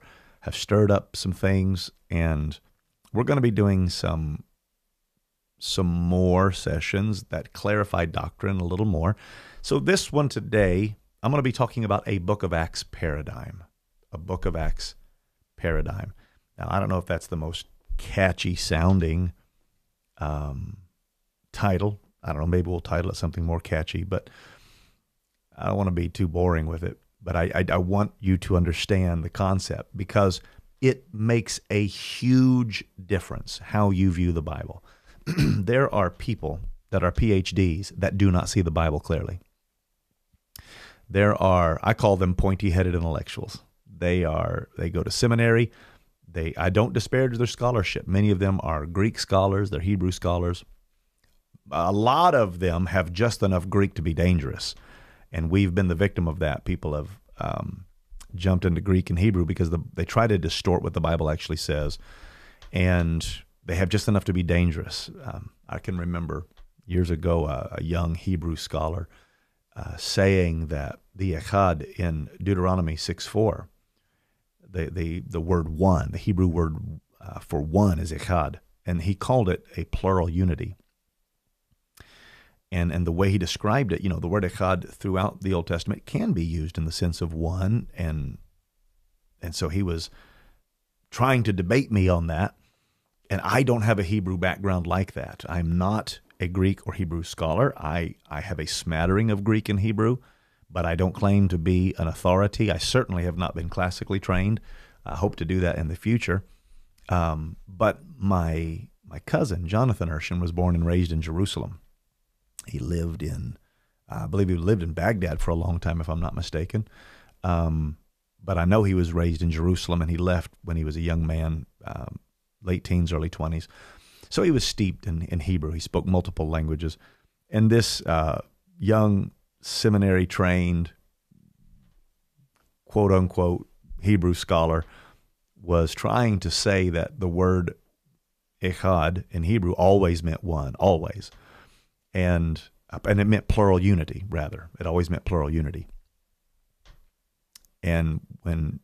have stirred up some things, and we're going to be doing some some more sessions that clarify doctrine a little more. So this one today, I'm going to be talking about a Book of Acts paradigm, a Book of Acts paradigm. Now, I don't know if that's the most catchy sounding um title i don't know maybe we'll title it something more catchy but i don't want to be too boring with it but i i, I want you to understand the concept because it makes a huge difference how you view the bible there are people that are phds that do not see the bible clearly there are i call them pointy headed intellectuals they are they go to seminary they, I don't disparage their scholarship. Many of them are Greek scholars. They're Hebrew scholars. A lot of them have just enough Greek to be dangerous, and we've been the victim of that. People have um, jumped into Greek and Hebrew because the, they try to distort what the Bible actually says, and they have just enough to be dangerous. Um, I can remember years ago uh, a young Hebrew scholar uh, saying that the echad in Deuteronomy 6.4 the, the, the word one, the Hebrew word uh, for one is echad, and he called it a plural unity. And, and the way he described it, you know, the word echad throughout the Old Testament can be used in the sense of one, and and so he was trying to debate me on that. And I don't have a Hebrew background like that. I'm not a Greek or Hebrew scholar, I I have a smattering of Greek and Hebrew. But I don't claim to be an authority. I certainly have not been classically trained. I hope to do that in the future. Um, but my my cousin Jonathan Urshon was born and raised in Jerusalem. He lived in, uh, I believe, he lived in Baghdad for a long time, if I'm not mistaken. Um, but I know he was raised in Jerusalem, and he left when he was a young man, um, late teens, early twenties. So he was steeped in in Hebrew. He spoke multiple languages, and this uh, young seminary trained, quote unquote Hebrew scholar, was trying to say that the word Echad in Hebrew always meant one, always. And and it meant plural unity, rather. It always meant plural unity. And when